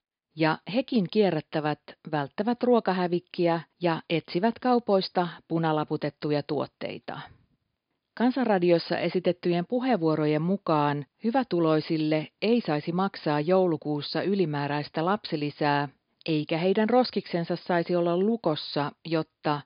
ja hekin kierrättävät välttävät ruokahävikkiä ja etsivät kaupoista punalaputettuja tuotteita. Kansanradiossa esitettyjen puheenvuorojen mukaan hyvätuloisille ei saisi maksaa joulukuussa ylimääräistä lapsilisää eikä heidän roskiksensa saisi olla lukossa, jotta